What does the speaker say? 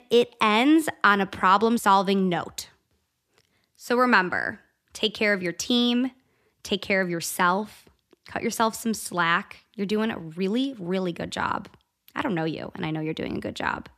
it ends on a problem solving note. So remember take care of your team, take care of yourself, cut yourself some slack. You're doing a really, really good job. I don't know you, and I know you're doing a good job.